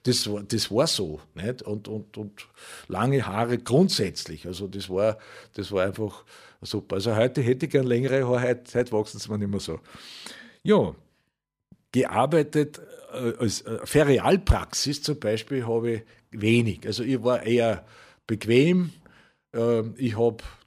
das, das war so. Nicht? Und, und, und lange Haare grundsätzlich, also das war, das war einfach super. Also heute hätte ich gern längere Haare, heute, heute wachsen sie mir nicht mehr so. Ja, gearbeitet als Ferialpraxis zum Beispiel habe ich wenig. Also ich war eher bequem, ich habe.